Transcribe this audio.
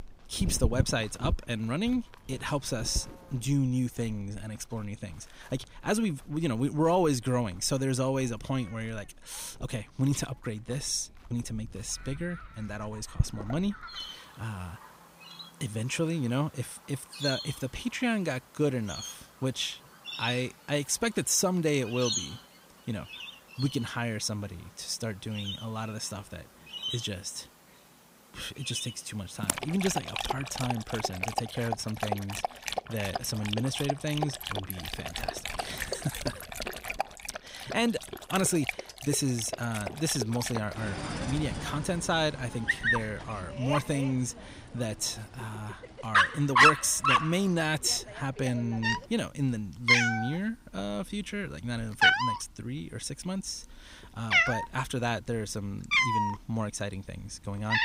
keeps the websites up and running. It helps us do new things and explore new things. Like as we've, we, you know, we, we're always growing. So there's always a point where you're like, okay, we need to upgrade this. We need to make this bigger, and that always costs more money. Uh, eventually, you know, if if the if the Patreon got good enough, which I I expect that someday it will be, you know, we can hire somebody to start doing a lot of the stuff that is just it just takes too much time even just like a part-time person to take care of some things that some administrative things would be fantastic and honestly this is uh this is mostly our our our media and content side i think there are more things that uh are in the works that may not happen, you know, in the very near uh, future, like not even for the next three or six months. Uh, but after that, there are some even more exciting things going on.